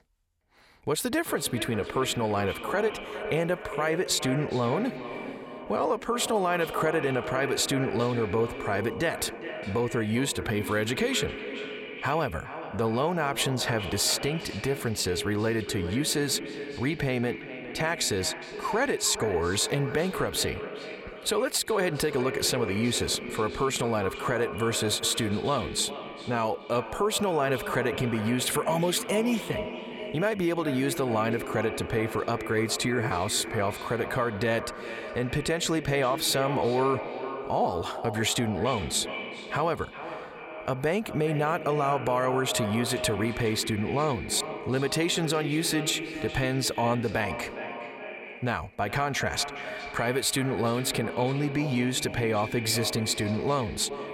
What's the difference between a personal line of credit and a private student loan? Well, a personal line of credit and a private student loan are both private debt, both are used to pay for education. However, the loan options have distinct differences related to uses, repayment, taxes, credit scores, and bankruptcy. So let's go ahead and take a look at some of the uses for a personal line of credit versus student loans. Now, a personal line of credit can be used for almost anything. You might be able to use the line of credit to pay for upgrades to your house, pay off credit card debt, and potentially pay off some or all of your student loans. However, a bank may not allow borrowers to use it to repay student loans. Limitations on usage depends on the bank. Now, by contrast, private student loans can only be used to pay off existing student loans.